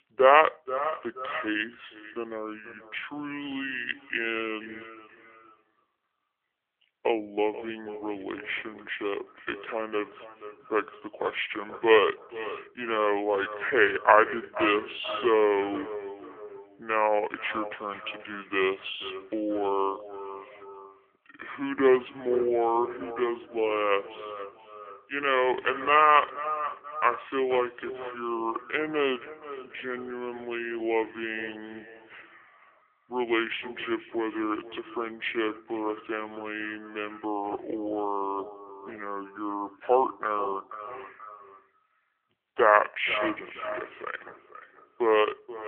that's the case, then are you truly in? A loving relationship, it kind of begs the question, but you know, like, hey, I did this, so now it's your turn to do this, or who does more, who does less, you know, and that I feel like if you're in a genuinely loving relationship, whether it's a friendship or a family member or, you know, your partner, that shouldn't be a thing. But